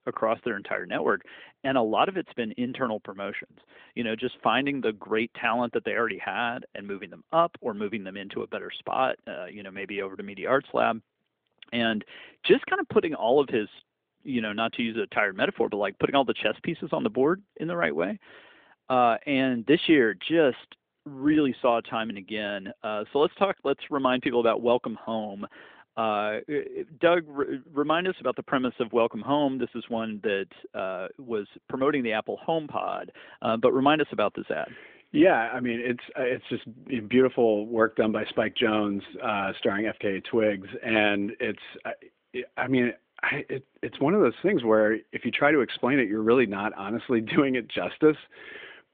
across their entire network. And a lot of it's been internal promotions, you know, just finding the great talent that they already had and moving them up or moving them into a better spot, uh, you know, maybe over to Media Arts Lab. And just kind of putting all of his, you know, not to use a tired metaphor, but like putting all the chess pieces on the board in the right way. Uh, and this year just really saw it time and again. Uh, so let's talk. Let's remind people about Welcome Home. Uh, Doug, r- remind us about the premise of Welcome Home. This is one that uh, was promoting the Apple home HomePod. Uh, but remind us about this ad. Yeah, I mean it's uh, it's just beautiful work done by Spike Jones, uh, starring FKA Twigs, and it's I, I mean I, it, it's one of those things where if you try to explain it, you're really not honestly doing it justice.